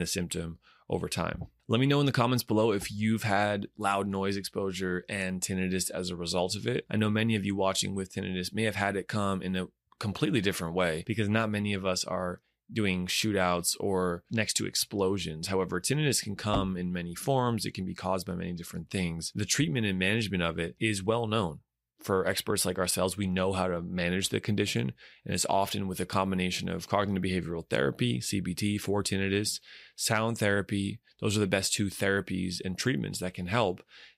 symptom over time. Let me know in the comments below if you've had loud noise exposure and tinnitus as a result of it. I know many of you watching with tinnitus may have had it come in a completely different way because not many of us are Doing shootouts or next to explosions. However, tinnitus can come in many forms. It can be caused by many different things. The treatment and management of it is well known for experts like ourselves. We know how to manage the condition and it's often with a combination of cognitive behavioral therapy, CBT for tinnitus, sound therapy. Those are the best two therapies and treatments that can help.